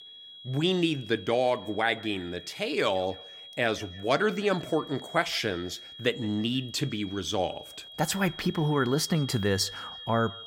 We need the dog wagging the tail as what are the important questions that need to be resolved? That's why people who are listening to this. Are